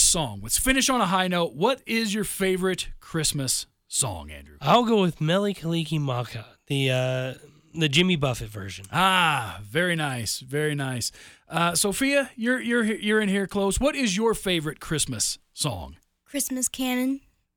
song. Let's finish on a high note. What is your favorite Christmas song, Andrew? I'll go with Meli Kaliki Maka, the uh, the Jimmy Buffett version. Ah, very nice. Very nice. Uh, Sophia, you're you're you're in here close. What is your favorite Christmas song? Christmas Canon.